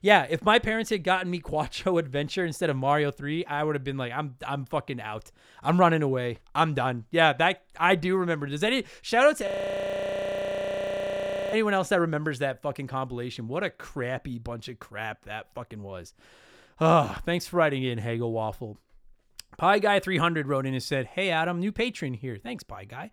yeah. If my parents had gotten me Quattro Adventure instead of Mario Three, I would have been like, I'm, I'm fucking out. I'm running away. I'm done. Yeah, that I do remember. Does any shout out to anyone else that remembers that fucking compilation? What a crappy bunch of crap that fucking was. Oh, thanks for writing in, Hegel Waffle pie guy 300 wrote in and said hey adam new patron here thanks pie guy